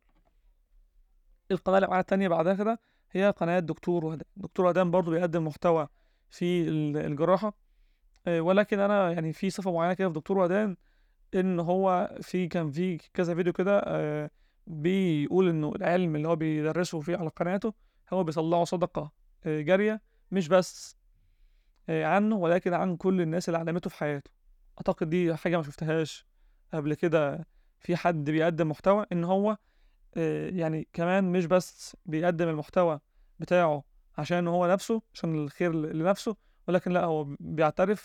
القناه اللي على بعد بعدها كده هي قناة دكتور ودان، دكتور وادام برضو بيقدم محتوى في الجراحة ولكن أنا يعني في صفة معينة كده في دكتور ودان إن هو في كان في كذا فيديو كده بيقول إنه العلم اللي هو بيدرسه فيه على قناته هو بيطلعه صدقة جارية مش بس عنه ولكن عن كل الناس اللي علمته في حياته أعتقد دي حاجة ما شفتهاش قبل كده في حد بيقدم محتوى إن هو يعني كمان مش بس بيقدم المحتوى بتاعه عشان هو نفسه عشان الخير لنفسه ولكن لا هو بيعترف